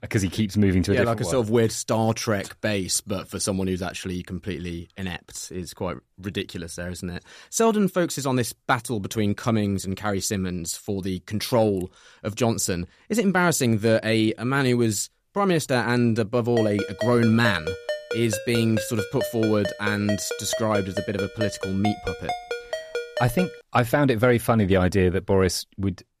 because he keeps moving to a Yeah, different like a one. sort of weird star trek base but for someone who's actually completely inept it's quite ridiculous there isn't it seldon focuses on this battle between cummings and carrie simmons for the control of johnson is it embarrassing that a, a man who was prime minister and above all a, a grown man is being sort of put forward and described as a bit of a political meat puppet I think I found it very funny the idea that Boris would